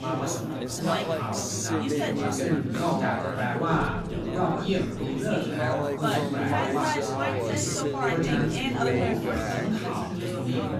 it's not like sitting in your car. It's not like for Mizawa sitting in his Maybach and